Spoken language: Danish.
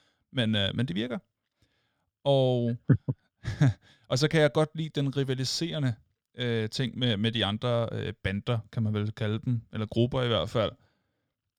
Men, men det virker. Og, og så kan jeg godt lide den rivaliserende øh, ting med, med de andre øh, bander, kan man vel kalde dem, eller grupper i hvert fald.